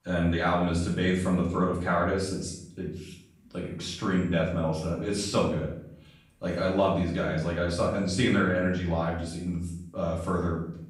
and the album is To Bathe from the Throat of Cowardice. It's, it's like extreme death metal stuff. It's so good. Like I love these guys. Like I saw and seeing their energy live just even uh, further